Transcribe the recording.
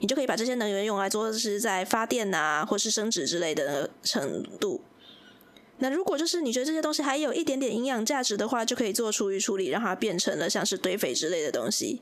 就可以把这些能源用来做是在发电啊，或是升值之类的程度。那如果就是你觉得这些东西还有一点点营养价值的话，就可以做厨余处理，让它变成了像是堆肥之类的东西